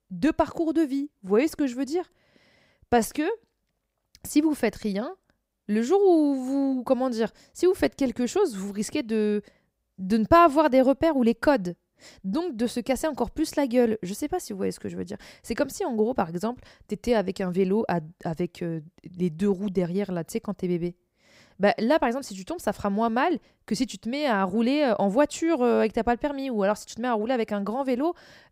de parcours de vie. Vous voyez ce que je veux dire Parce que... Si vous faites rien, le jour où vous, comment dire, si vous faites quelque chose, vous risquez de de ne pas avoir des repères ou les codes, donc de se casser encore plus la gueule. Je ne sais pas si vous voyez ce que je veux dire. C'est comme si, en gros, par exemple, t'étais avec un vélo à, avec euh, les deux roues derrière là, tu sais, quand t'es bébé. Bah, là, par exemple, si tu tombes, ça fera moins mal que si tu te mets à rouler en voiture avec t'as pas le permis, ou alors si tu te mets à rouler avec un grand vélo euh,